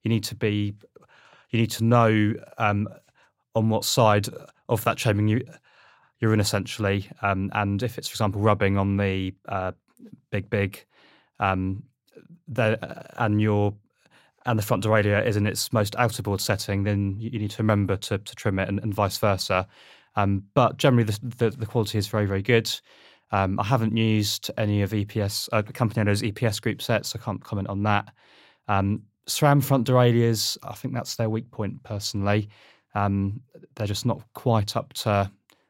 you need to be you need to know um on what side of that chainring you in essentially, um, and if it's, for example, rubbing on the uh, big big, um, the, uh, and your and the front derailleur is in its most of board setting, then you, you need to remember to, to trim it, and, and vice versa. Um, but generally, the, the, the quality is very, very good. Um, I haven't used any of EPS, uh, company that is EPS group sets. So I can't comment on that. Um, SRAM front derailleurs, I think that's their weak point. Personally, um, they're just not quite up to